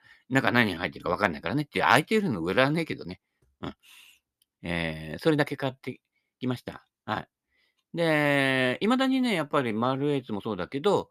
。中何入ってるか分かんないからね。って開いてるの売らないけどね。うん。えー、それだけ買ってきました。はい、で、いまだにね、やっぱりマルエイツもそうだけど